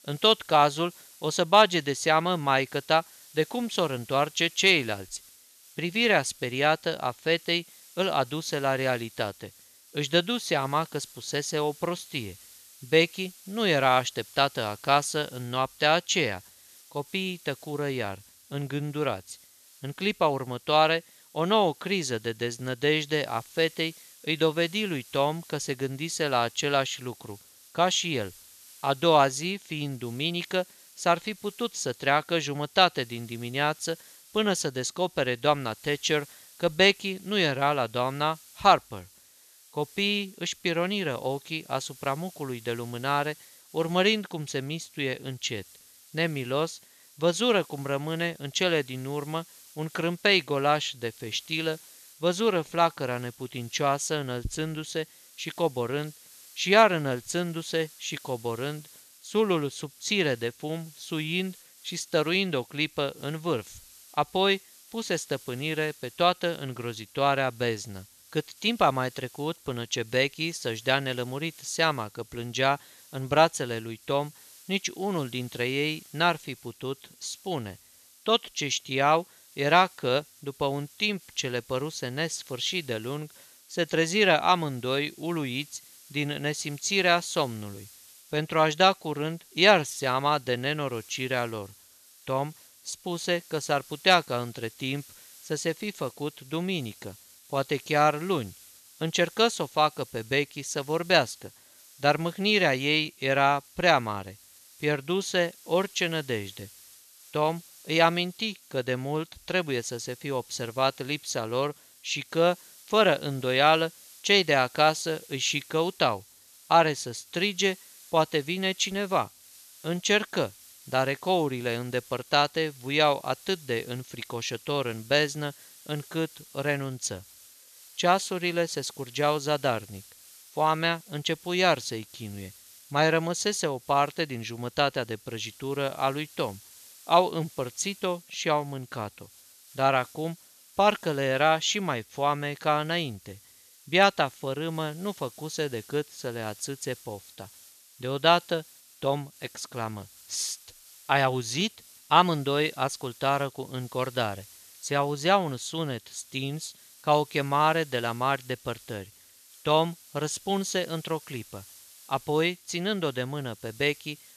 În tot cazul, o să bage de seamă maicăta de cum s-or întoarce ceilalți. Privirea speriată a fetei îl aduse la realitate. Își dădu seama că spusese o prostie. Becky nu era așteptată acasă în noaptea aceea. Copiii tăcură iar, îngândurați. În clipa următoare, o nouă criză de deznădejde a fetei îi dovedi lui Tom că se gândise la același lucru, ca și el. A doua zi, fiind duminică, s-ar fi putut să treacă jumătate din dimineață până să descopere doamna Thatcher că Becky nu era la doamna Harper. Copiii își pironiră ochii asupra mucului de lumânare, urmărind cum se mistuie încet. Nemilos, văzură cum rămâne în cele din urmă un crâmpei golaș de feștilă, văzură flacăra neputincioasă înălțându-se și coborând și iar înălțându-se și coborând, sulul subțire de fum, suind și stăruind o clipă în vârf. Apoi puse stăpânire pe toată îngrozitoarea beznă. Cât timp a mai trecut până ce Becky să-și dea nelămurit seama că plângea în brațele lui Tom, nici unul dintre ei n-ar fi putut spune. Tot ce știau era că, după un timp ce le păruse nesfârșit de lung, se treziră amândoi uluiți din nesimțirea somnului, pentru a-și da curând iar seama de nenorocirea lor. Tom spuse că s-ar putea ca între timp să se fi făcut duminică, poate chiar luni. Încercă să o facă pe Becky să vorbească, dar mâhnirea ei era prea mare, pierduse orice nădejde. Tom îi aminti că de mult trebuie să se fie observat lipsa lor și că, fără îndoială, cei de acasă își și căutau. Are să strige, poate vine cineva. Încercă, dar ecourile îndepărtate vuiau atât de înfricoșător în beznă, încât renunță. Ceasurile se scurgeau zadarnic. Foamea începu iar să-i chinuie. Mai rămăsese o parte din jumătatea de prăjitură a lui Tom. Au împărțit-o și au mâncat-o. Dar acum parcă le era și mai foame ca înainte. Biata fărâmă nu făcuse decât să le atâțe pofta. Deodată Tom exclamă. St! Ai auzit?" Amândoi ascultară cu încordare. Se auzea un sunet stins ca o chemare de la mari depărtări. Tom răspunse într-o clipă. Apoi, ținând-o de mână pe bechi,